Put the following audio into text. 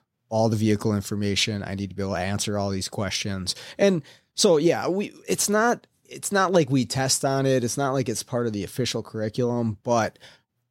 all the vehicle information i need to be able to answer all these questions and so yeah we it's not it's not like we test on it it's not like it's part of the official curriculum but